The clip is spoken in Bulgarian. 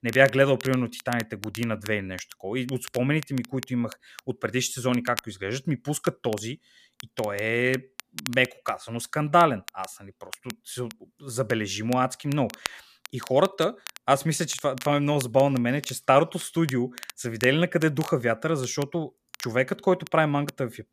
не бях гледал примерно титаните година, две и нещо такова. И от спомените ми, които имах от предишните сезони както изглеждат, ми пускат този и то е меко казано скандален. Аз нали, просто забележимо адски много. И хората... Аз мисля, че това, това е много забавно на мене, че старото студио са видели на къде духа вятъра, защото човекът, който прави мангата в